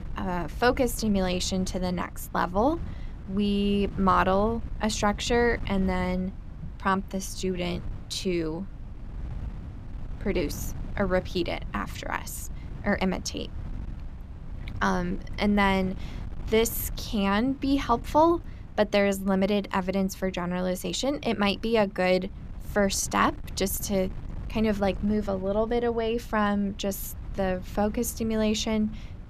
focus stimulation to the next level. We model a structure and then prompt the student to produce or repeat it after us or imitate. Um, and then this can be helpful, but there is limited evidence for generalization. It might be a good first step just to kind of like move a little bit away from just the focus stimulation